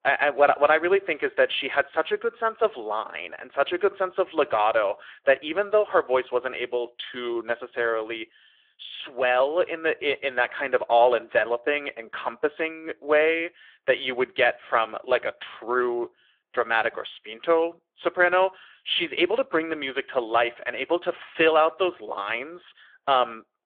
and what what I really think is that she had such a good sense of line and such a good sense of legato that even though her voice wasn't able to necessarily swell in the in, in that kind of all enveloping encompassing way that you would get from like a true dramatic or spinto soprano, she's able to bring the music to life and able to fill out those lines um